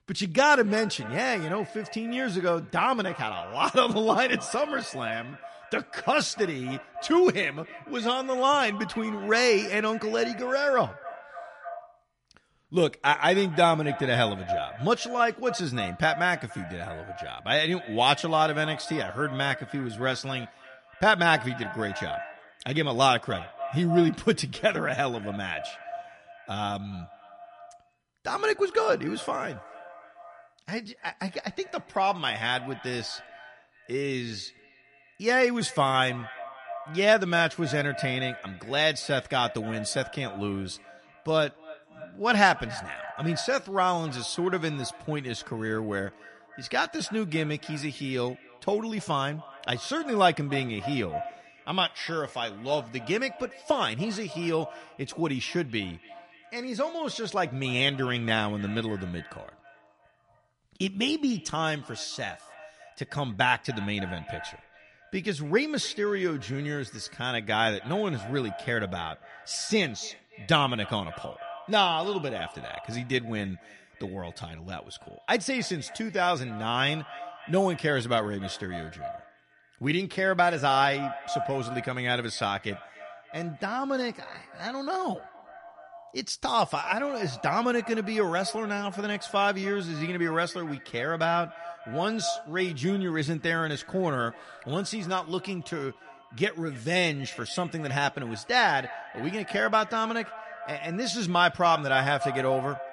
But you got to mention, yeah, you know, 15 years ago, Dominic had a lot on the line at SummerSlam. The custody to him was on the line between Ray and Uncle Eddie Guerrero. Look, I think Dominic did a hell of a job. Much like, what's his name? Pat McAfee did a hell of a job. I didn't watch a lot of NXT. I heard McAfee was wrestling. Pat McAfee did a great job. I give him a lot of credit. He really put together a hell of a match. Um, Dominic was good, he was fine. I, I, I think the problem I had with this is, yeah, he was fine. Yeah, the match was entertaining. I'm glad Seth got the win. Seth can't lose. But what happens now? I mean, Seth Rollins is sort of in this point in his career where he's got this new gimmick. He's a heel. Totally fine. I certainly like him being a heel. I'm not sure if I love the gimmick, but fine. He's a heel. It's what he should be. And he's almost just like meandering now in the middle of the mid card it may be time for seth to come back to the main event picture because Rey mysterio jr is this kind of guy that no one has really cared about since dominic on a pole no nah, a little bit after that because he did win the world title that was cool i'd say since 2009 no one cares about Rey mysterio jr we didn't care about his eye supposedly coming out of his socket and dominic i, I don't know it's tough. I don't know. Is Dominic going to be a wrestler now for the next five years? Is he going to be a wrestler we care about? Once Ray Jr. isn't there in his corner, once he's not looking to get revenge for something that happened to his dad, are we going to care about Dominic? And this is my problem that I have to get over.